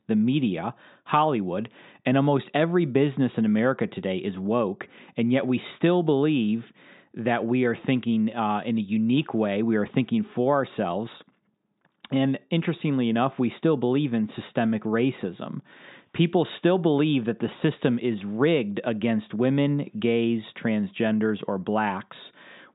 the media, Hollywood, and almost every business in America today is woke. And yet we still believe that we are thinking uh, in a unique way. We are thinking for ourselves. And interestingly enough, we still believe in systemic racism. People still believe that the system is rigged against women, gays, transgenders, or blacks.